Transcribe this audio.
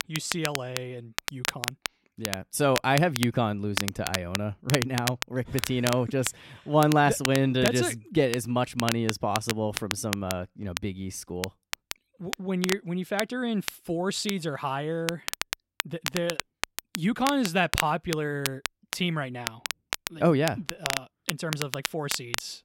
UCLA and Yukon. yeah. So I have UConn losing to Iona right now. Rick Patino. just one last that, win to just a, get as much money as possible from some, uh, you know, Big East school. When you when you factor in four seeds or higher, the, the UConn is that popular team right now. Like, oh yeah, uh, in terms of like four seeds.